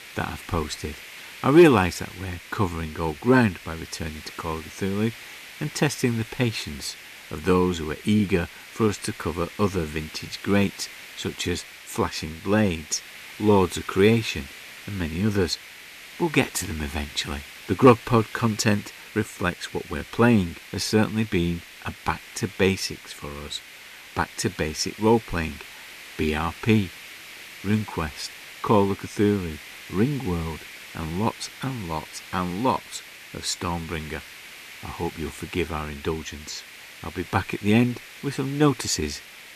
that I've posted. I realise that we're covering old ground by returning to Call of Cthulhu and testing the patience of those who are eager for us to cover other vintage greats such as Flashing Blades, Lords of Creation, and many others. We'll get to them eventually. The grog pod content reflects what we're playing has certainly been a back to basics for us. Back to basic role playing, BRP, RuneQuest, Call of Cthulhu, Ringworld, and lots and lots and lots of Stormbringer. I hope you'll forgive our indulgence. I'll be back at the end with some notices